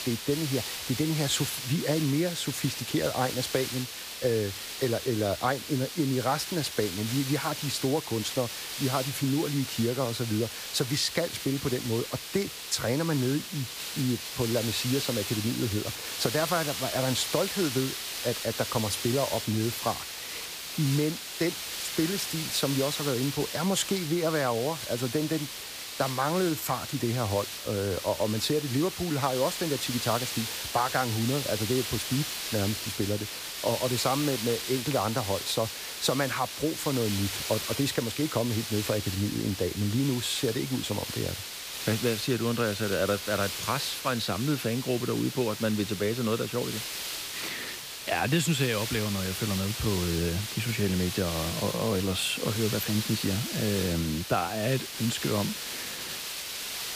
det er denne her, det er denne her sof, vi er en mere sofistikeret egen af Spanien, øh, eller, eller ejn, end, i resten af Spanien. Vi, vi, har de store kunstnere, vi har de finurlige kirker osv., så, videre, så vi skal spille på den måde, og det træner man ned i, i på La Messia, som akademiet hedder. Så derfor er der, er der, en stolthed ved, at, at der kommer spillere op nedefra. Men den spillestil, som vi også har været inde på, er måske ved at være over. Altså den, den der manglede fart i det her hold. Og, og man ser det. Liverpool har jo også den der tiki-taka-stil. Bare gang 100. Altså det er på speed, nærmest, de spiller det. Og, og det samme med, med enkelte andre hold. Så, så man har brug for noget nyt. Og, og det skal måske ikke komme helt ned fra akademiet en dag. Men lige nu ser det ikke ud, som om det er der. Hvad, hvad siger du, Andreas? Er der, er der et pres fra en samlet fangruppe derude på, at man vil tilbage til noget, der er sjovt igen? Ja, det synes jeg, jeg oplever, når jeg følger med på øh, de sociale medier og, og, og ellers og høre, hvad fansene siger. Øh, der er et ønske om,